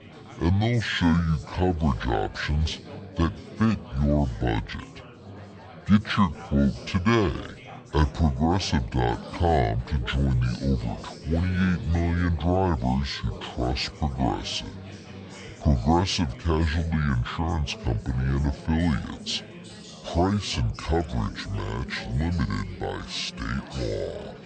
and they'll show you coverage options that fit your budget. Get your quote today at progressive.com to join the over 28 million drivers who trust Progressive. Progressive Casualty Insurance Company and Affiliates. Price and coverage match limited by state law.